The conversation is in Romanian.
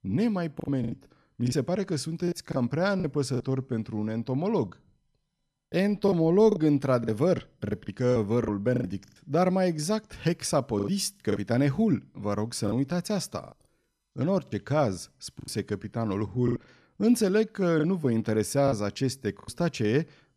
nemaipomenit, mi se pare că sunteți cam prea nepăsători pentru un entomolog. Entomolog, într-adevăr, replică vărul Benedict, dar mai exact hexapodist, capitane Hull, vă rog să nu uitați asta. În orice caz, spuse capitanul Hull, înțeleg că nu vă interesează aceste crustacee,